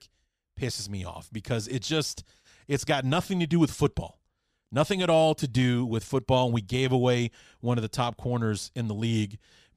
pisses me off because it just it's got nothing to do with football nothing at all to do with football and we gave away one of the top corners in the league